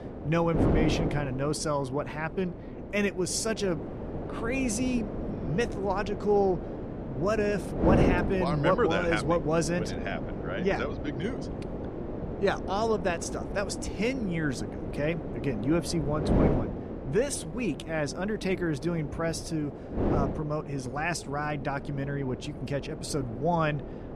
no information, kind of no cells what happened. And it was such a crazy mm. mythological. What if what happened? Well, I remember what that was happened what wasn't when it happened? Right? Yeah, that was big news. Yeah, all of that stuff. That was 10 years ago, okay? Again, UFC 121. This week, as Undertaker is doing press to uh, promote his Last Ride documentary, which you can catch episode one